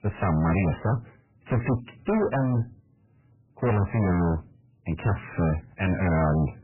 för samma resa så fick du en Cola Zero, en kaffe, en öl,